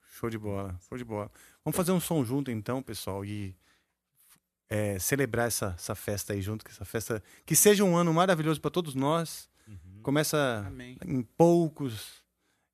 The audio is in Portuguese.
Show de boa foi de boa vamos fazer um som junto então pessoal e é, celebrar essa, essa festa aí junto que essa festa que seja um ano maravilhoso para todos nós uhum. começa Amém. em poucos